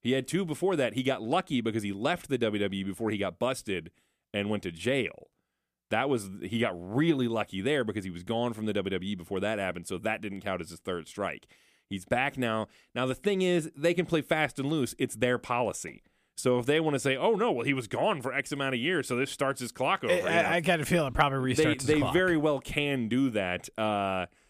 He had two before that. He got lucky because he left the WWE before he got busted and went to jail. That was he got really lucky there because he was gone from the WWE before that happened, so that didn't count as his third strike. He's back now. Now the thing is they can play fast and loose. It's their policy. So if they want to say, "Oh no, well he was gone for X amount of years," so this starts his clock over. I, you know, I got a feeling probably restarts. They, his they clock. very well can do that. Uh,